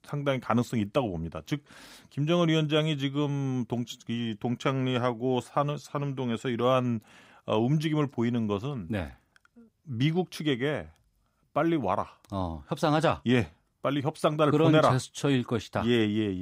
상당히 가능성이 있다고 봅니다. 즉, 김정은 위원장이 지금 동치, 이 동창리하고 산음동에서 이러한 어, 움직임을 보이는 것은 네. 미국 측에게 빨리 와라. 어 협상하자. 예 빨리 협상단을 보내라. 그러제스 것이다. 예예 예. 예,